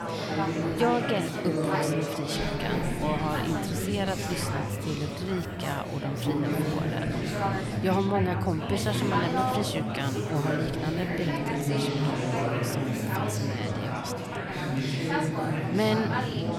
Jag är uppvuxen i frikyrkan och har intresserat lyssnat till Ulrika och de fria fåren. Jag har många kompisar som har lämnat frikyrkan och har liknande berättelser som de som fanns med i avsnitten. Men